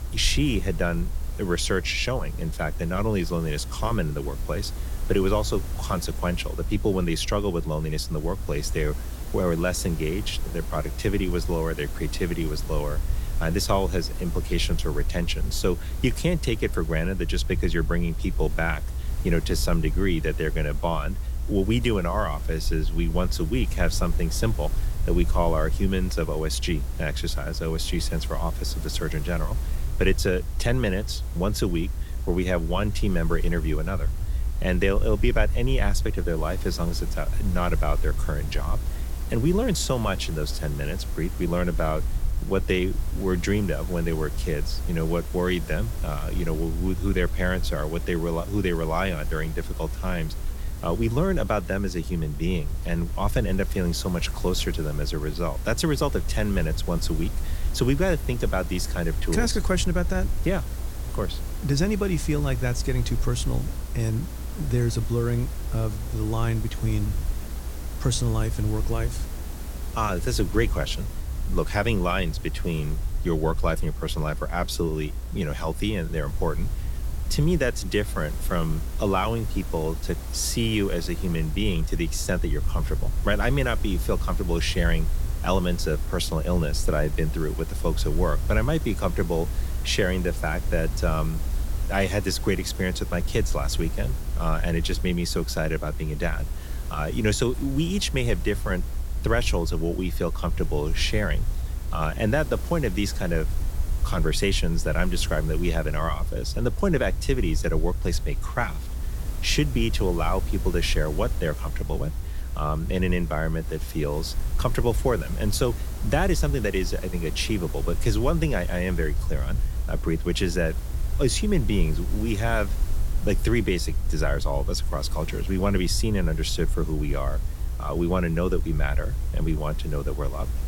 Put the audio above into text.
she had done the research showing in fact that not only is loneliness common in the workplace but it was also consequential that people, when they struggle with loneliness in the workplace, they were less engaged. Their productivity was lower. Their creativity was lower. And this all has implications for retention. So you can't take it for granted that just because you're bringing people back, you know, to some degree that they're going to bond. What we do in our office is we once a week have something simple that we call our humans of OSG exercise. OSG stands for office of the surgeon general, but it's a 10 minutes once a week where we have one team member interview another. And they'll, it'll be about any aspect of their life as long as it's not about their current job. And we learn so much in those ten minutes. Breathe. We learn about what they were dreamed of when they were kids. You know what worried them. uh, You know who, who their parents are. What they relo- who they rely on during difficult times. Uh, we learn about them as a human being, and often end up feeling so much closer to them as a result. That's a result of ten minutes once a week. So we've got to think about these kind of tools. Can I ask a question about that? Yeah, of course. Does anybody feel like that's getting too personal and? There's a blurring of the line between personal life and work life? Ah, uh, that's a great question. Look, having lines between your work life and your personal life are absolutely, you know, healthy and they're important. To me, that's different from allowing people to see you as a human being to the extent that you're comfortable. Right. I may not be feel comfortable sharing elements of personal illness that I've been through with the folks at work, but I might be comfortable sharing the fact that, um, I had this great experience with my kids last weekend, uh, and it just made me so excited about being a dad. Uh, you know, so we each may have different thresholds of what we feel comfortable sharing. Uh, and that the point of these kind of conversations that I'm describing that we have in our office and the point of activities that a workplace may craft should be to allow people to share what they're comfortable with um, in an environment that feels comfortable for them. And so that is something that is, I think, achievable. But because one thing I, I am very clear on, uh, Breathe, which is that. As human beings, we have like three basic desires. All of us across cultures, we want to be seen and understood for who we are. Uh, we want to know that we matter, and we want to know that we're loved.